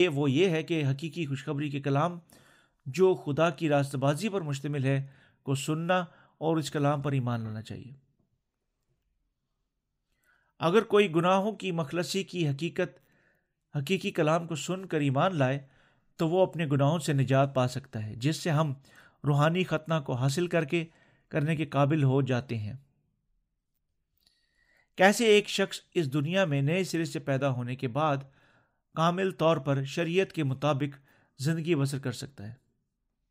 وہ یہ ہے کہ حقیقی خوشخبری کے کلام جو خدا کی راستبازی بازی پر مشتمل ہے کو سننا اور اس کلام پر ایمان لانا چاہیے اگر کوئی گناہوں کی مخلصی کی حقیقت حقیقی کلام کو سن کر ایمان لائے تو وہ اپنے گناہوں سے نجات پا سکتا ہے جس سے ہم روحانی ختنہ کو حاصل کر کے کرنے کے قابل ہو جاتے ہیں کیسے ایک شخص اس دنیا میں نئے سرے سے پیدا ہونے کے بعد کامل طور پر شریعت کے مطابق زندگی بسر کر سکتا ہے